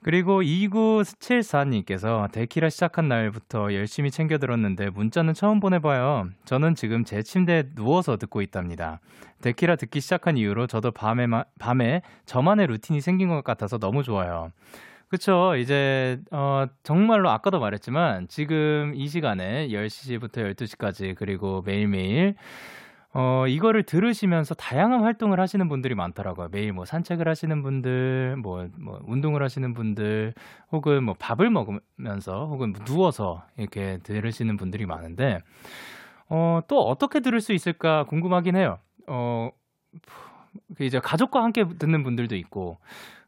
그리고 2974님께서 데키라 시작한 날부터 열심히 챙겨들었는데 문자는 처음 보내봐요. 저는 지금 제 침대에 누워서 듣고 있답니다. 데키라 듣기 시작한 이후로 저도 밤에, 마, 밤에 저만의 루틴이 생긴 것 같아서 너무 좋아요. 그렇죠 이제, 어, 정말로 아까도 말했지만 지금 이 시간에 10시부터 12시까지 그리고 매일매일 어, 이거를 들으시면서 다양한 활동을 하시는 분들이 많더라고요. 매일 뭐 산책을 하시는 분들, 뭐, 뭐, 운동을 하시는 분들, 혹은 뭐 밥을 먹으면서, 혹은 누워서 이렇게 들으시는 분들이 많은데, 어, 또 어떻게 들을 수 있을까 궁금하긴 해요. 어, 이제 가족과 함께 듣는 분들도 있고,